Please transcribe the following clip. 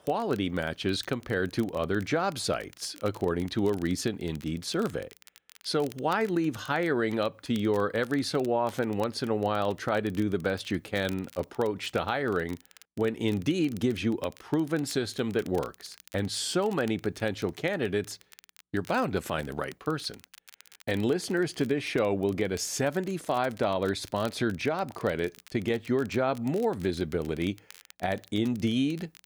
matches compared to other job sites, according to a recent Indeed survey. So, why leave hiring up to your every so often, once in a while, try to do the best you can approach to hiring when Indeed gives you a proven system that works and so many potential candidates, you're bound to find the right person? And listeners to this show will get a seventy-five dollars sponsored job credit to get your job more visibility at